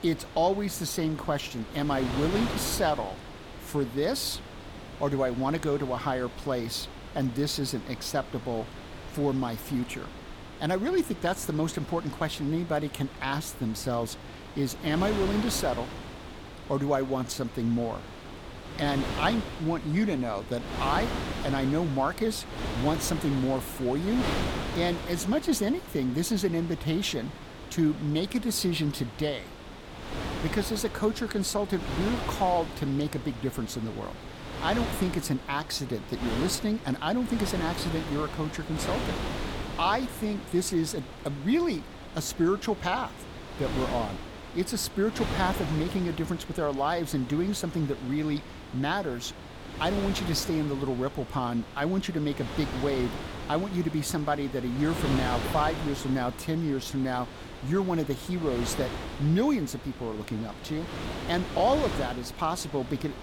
It's always the same question Am I willing to settle for this, or do I want to go to a higher place? And this isn't acceptable for my future. And I really think that's the most important question anybody can ask themselves is, am I willing to settle or do I want something more? And I want you to know that I and I know Marcus want something more for you. And as much as anything, this is an invitation to make a decision today. Because as a coach or consultant, we're called to make a big difference in the world. I don't think it's an accident that you're listening. And I don't think it's an accident you're a coach or consultant. I think this is a, a really a spiritual path that we're on. It's a spiritual path of making a difference with our lives and doing something that really matters. I don't want you to stay in the little ripple pond. I want you to make a big wave. I want you to be somebody that a year from now, five years from now, 10 years from now, you're one of the heroes that millions of people are looking up to. And all of that is possible because